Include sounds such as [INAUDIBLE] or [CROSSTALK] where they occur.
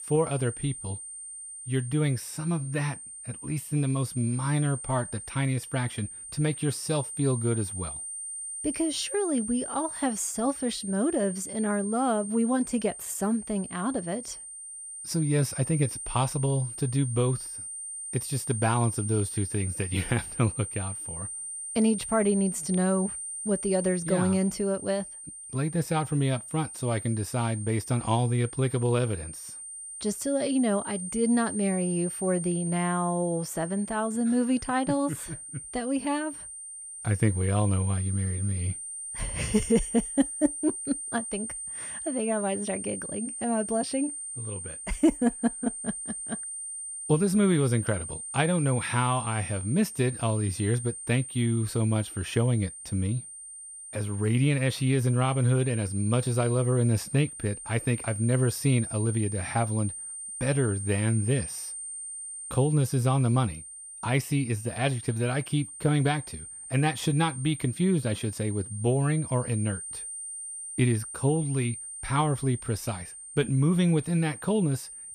for other people, you're doing some of that, at least in the most minor part, the tiniest fraction, to make yourself feel good as well. Because surely we all have selfish motives in our love, we want to get something out of it. So yes, I think it's possible to do both. It's just the balance of those two things that you have to look out for. And each party needs to know what the other's going yeah. into it with. Lay this out for me up front so I can decide based on all the applicable evidence. Just to let you know, I did not marry you for the now seven thousand movie titles [LAUGHS] that we have. I think we all know why you married me. [LAUGHS] I think I think I might start giggling. Am I blushing? A little bit. [LAUGHS] Well, this movie was incredible. I don't know how I have missed it all these years, but thank you so much for showing it to me. As radiant as she is in Robin Hood and as much as I love her in the snake pit, I think I've never seen Olivia de Havilland better than this. Coldness is on the money. Icy is the adjective that I keep coming back to, and that should not be confused, I should say, with boring or inert. It is coldly, powerfully precise. But moving within that coldness